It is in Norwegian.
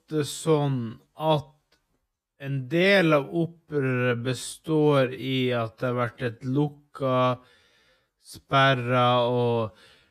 det sånn. at en del av opprøret består i at det har vært et lukka, sperra og